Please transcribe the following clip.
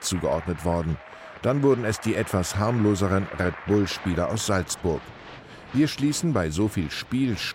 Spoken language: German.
zugeordnet worden, dann wurden es die etwas harmloseren Red Bull-Spieler aus Salzburg. Wir schließen bei so viel Spiel,